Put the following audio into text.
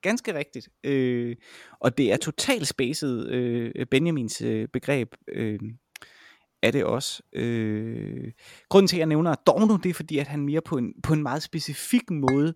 ganske rigtigt. Øh, og det er totalt baseret øh, Benjamins begreb, øh, er det også. Øh. Grunden til, at jeg nævner, at det er fordi, at han mere på en, på en meget specifik måde